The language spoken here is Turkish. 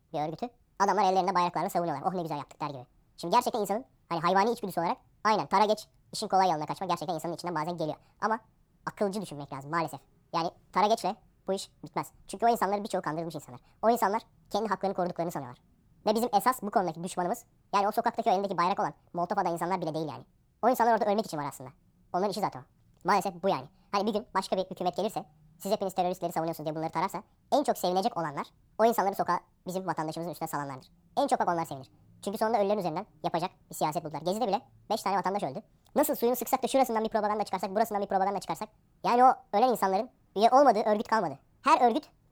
bir örgütü. Adamlar ellerinde bayraklarla savunuyorlar. Oh ne güzel yaptık der gibi. Şimdi gerçekten insanın hani hayvani içgüdüsü olarak aynen tara geç işin kolay yanına kaçma gerçekten insanın içinden bazen geliyor. Ama akılcı düşünmek lazım maalesef. Yani tara geçle bu iş bitmez. Çünkü o insanları birçoğu kandırılmış insanlar. O insanlar kendi haklarını koruduklarını sanıyorlar. Ve bizim esas bu konudaki düşmanımız yani o sokaktaki o elindeki bayrak olan Moltova'da insanlar bile değil yani. O insanlar orada ölmek için var aslında. Onların işi zaten o. Maalesef bu yani. Hani bir gün başka bir hükümet gelirse siz hepiniz teröristleri savunuyorsunuz diye bunları tararsa en çok sevinecek olanlar o insanları sokağa bizim vatandaşımızın üstüne salanlardır. En çok bak onlar sevinir. Çünkü sonunda ölülerin üzerinden yapacak bir siyaset buldular. Gezi'de bile 5 tane vatandaş öldü. Nasıl suyunu sıksak da şurasından bir propaganda çıkarsak, burasından bir propaganda çıkarsak. Yani o ölen insanların üye olmadığı örgüt kalmadı. Her örgüt